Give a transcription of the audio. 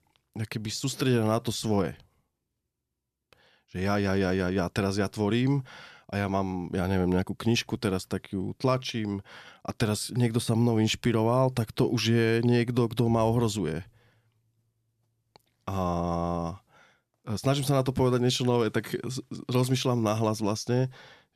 keby na to svoje. Že ja, ja, ja, ja, ja, teraz ja tvorím a ja mám, ja neviem, nejakú knižku, teraz tak ju tlačím a teraz niekto sa mnou inšpiroval, tak to už je niekto, kto ma ohrozuje. A snažím sa na to povedať niečo nové, tak rozmýšľam nahlas vlastne,